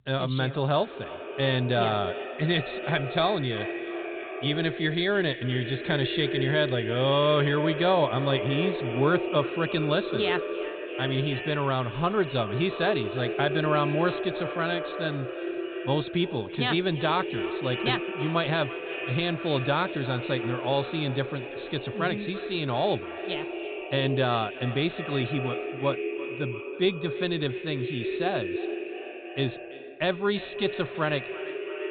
a issue. mental health thing and yeah. uh and it's i'm telling you even if you're hearing it and you're just kind of shaking your head like oh here we go i'm like he's worth a freaking listen yeah i mean he's been around hundreds of them he said he's like i've been around more schizophrenics than most people because yeah. even doctors like yeah. a, you might have a handful of doctors on site and they're all seeing different schizophrenics mm-hmm. he's seeing all of them yeah and uh and basically he what, what the big definitive thing he says is every schizophrenic